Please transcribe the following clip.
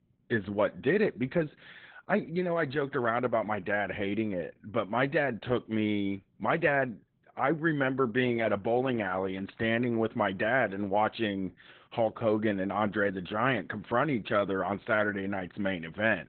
Is what did it because I you know I joked around about my dad hating it, but my dad took me, my dad, I remember being at a bowling alley and standing with my dad and watching Hulk Hogan and Andre the Giant confront each other on Saturday night's main